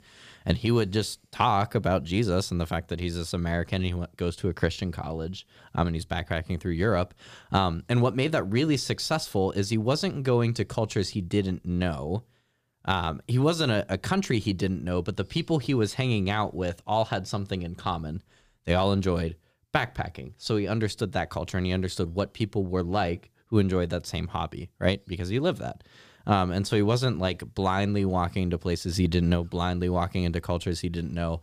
And he would just talk about Jesus and the fact that he's this American and he goes to a Christian college, um, and he's backpacking through Europe. Um, and what made that really successful is he wasn't going to cultures he didn't know. Um, he wasn't a, a country he didn't know, but the people he was hanging out with all had something in common. They all enjoyed backpacking so he understood that culture and he understood what people were like who enjoyed that same hobby right because he lived that um, and so he wasn't like blindly walking to places he didn't know blindly walking into cultures he didn't know